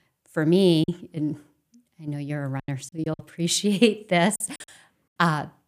for me, and I know you're a runner, so you'll appreciate this. Uh,